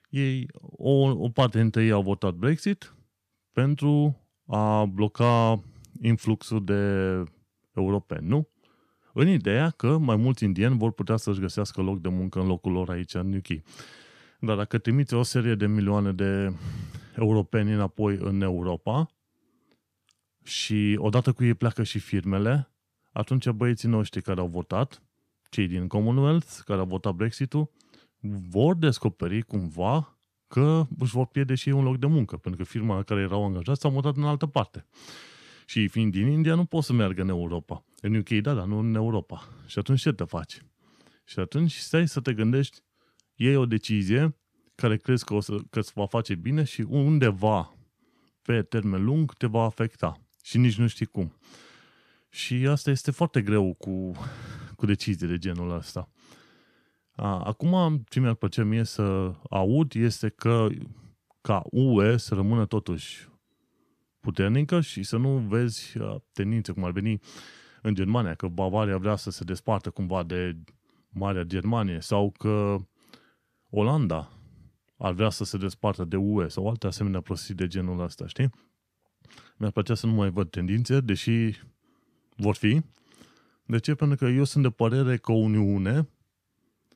Ei, o, o parte dintre au votat Brexit pentru a bloca influxul de europeni, nu? În ideea că mai mulți indieni vor putea să-și găsească loc de muncă în locul lor aici, în UK. Dar dacă trimiți o serie de milioane de europeni înapoi în Europa... Și odată cu ei pleacă și firmele, atunci băieții noștri care au votat, cei din Commonwealth, care au votat brexit vor descoperi cumva că își vor pierde și ei un loc de muncă, pentru că firma la care erau angajați s-a mutat în altă parte. Și fiind din India, nu poți să meargă în Europa. În UK da, dar nu în Europa. Și atunci ce te faci? Și atunci stai să te gândești, iei o decizie care crezi că îți va face bine și undeva, pe termen lung, te va afecta. Și nici nu știi cum. Și asta este foarte greu cu, cu decizii de genul ăsta. A, acum, ce mi-ar plăcea mie să aud este că ca UE să rămână totuși puternică și să nu vezi tendințe cum ar veni în Germania, că Bavaria vrea să se despartă cumva de Marea Germanie sau că Olanda ar vrea să se despartă de UE sau alte asemenea prostii de genul ăsta, știi? Mi-ar plăcea să nu mai văd tendințe, deși vor fi. De ce? Pentru că eu sunt de părere că o Uniune,